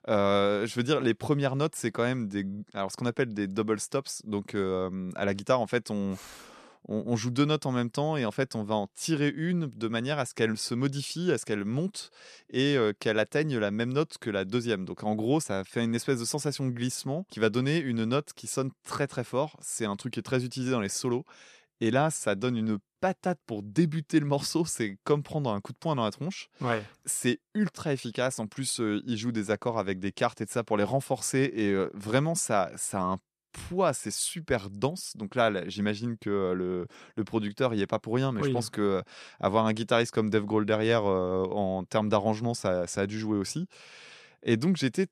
Euh, je veux dire, les premières notes, c'est quand même des, alors ce qu'on appelle des double stops. Donc euh, à la guitare, en fait, on on joue deux notes en même temps et en fait on va en tirer une de manière à ce qu'elle se modifie, à ce qu'elle monte et euh, qu'elle atteigne la même note que la deuxième. Donc en gros ça fait une espèce de sensation de glissement qui va donner une note qui sonne très très fort. C'est un truc qui est très utilisé dans les solos. Et là ça donne une patate pour débuter le morceau. C'est comme prendre un coup de poing dans la tronche. Ouais. C'est ultra efficace. En plus euh, il joue des accords avec des cartes et de ça pour les renforcer. Et euh, vraiment ça, ça a un... Poids, c'est super dense. Donc là, j'imagine que le, le producteur y est pas pour rien, mais oui. je pense qu'avoir un guitariste comme dev Grohl derrière, euh, en termes d'arrangement, ça, ça a dû jouer aussi. Et donc j'étais